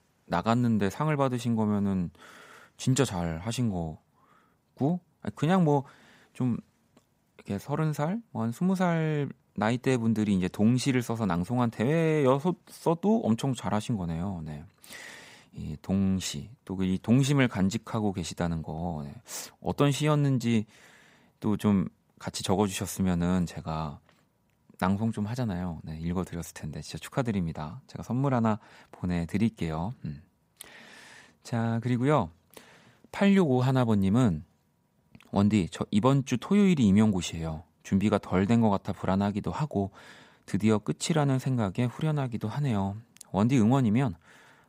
나갔는데 상을 받으신 거면은 진짜 잘 하신 거고 그냥 뭐좀 이렇게 서른 살한 스무 살 나이대 분들이 이제 동시를 써서 낭송한 대회 여섯 써도 엄청 잘하신 거네요. 네, 이 동시 또이 동심을 간직하고 계시다는 거 네. 어떤 시였는지 또좀 같이 적어주셨으면은 제가. 낭송 좀 하잖아요 네, 읽어드렸을 텐데 진짜 축하드립니다 제가 선물 하나 보내드릴게요 음. 자 그리고요 8651번님은 원디 저 이번 주 토요일이 임용고시예요 준비가 덜된것 같아 불안하기도 하고 드디어 끝이라는 생각에 후련하기도 하네요 원디 응원이면